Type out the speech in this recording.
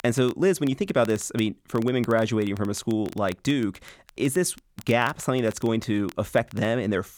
And so, Liz, when you think about this, I mean, for women graduating from a school like Duke, is this gap something that's going to affect them in their